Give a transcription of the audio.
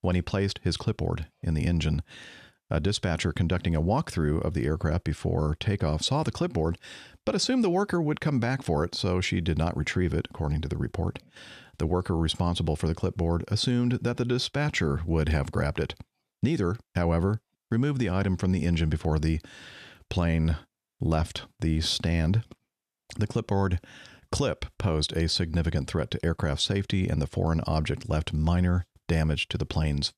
when he placed his clipboard in the engine. A dispatcher conducting a walkthrough of the aircraft before takeoff saw the clipboard, but assumed the worker would come back for it, so she did not retrieve it, according to the report. The worker responsible for the clipboard assumed that the dispatcher would have grabbed it. Neither, however, removed the item from the engine before the plane left the stand. The clipboard clip posed a significant threat to aircraft safety, and the foreign object left minor. Damage to the plane's